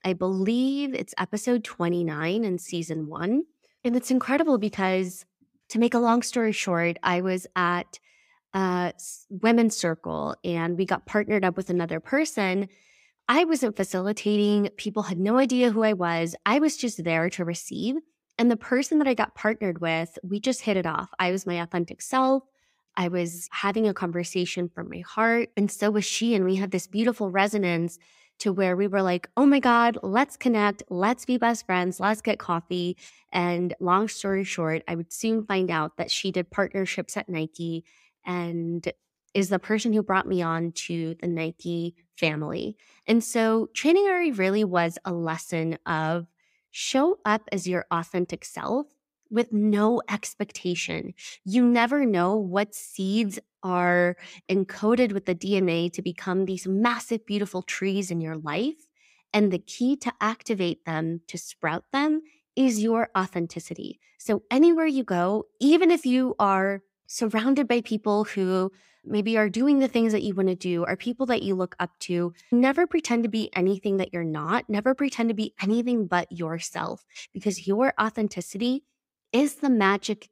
I believe it's episode 29 in season one. And it's incredible because, to make a long story short, I was at a women's circle and we got partnered up with another person. I wasn't facilitating, people had no idea who I was. I was just there to receive. And the person that I got partnered with, we just hit it off. I was my authentic self. I was having a conversation from my heart and so was she and we had this beautiful resonance to where we were like, "Oh my god, let's connect. Let's be best friends. Let's get coffee." And long story short, I would soon find out that she did partnerships at Nike and is the person who brought me on to the Nike family. And so training Ari really was a lesson of show up as your authentic self. With no expectation. You never know what seeds are encoded with the DNA to become these massive, beautiful trees in your life. And the key to activate them, to sprout them, is your authenticity. So, anywhere you go, even if you are surrounded by people who maybe are doing the things that you want to do or people that you look up to, never pretend to be anything that you're not. Never pretend to be anything but yourself because your authenticity. Is the magic